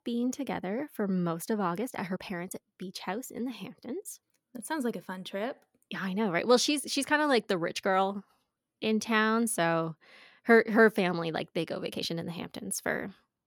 being together for most of August at her parents' beach house in the Hamptons that sounds like a fun trip yeah i know right well she's she's kind of like the rich girl in town so her her family like they go vacation in the Hamptons for